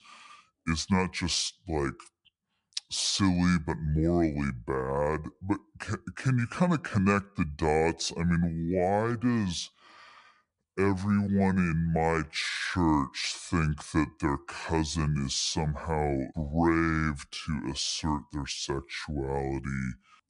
is not just like silly but morally bad but can you kind of connect the dots i mean why does everyone in my church think that their cousin is somehow brave to assert their sexuality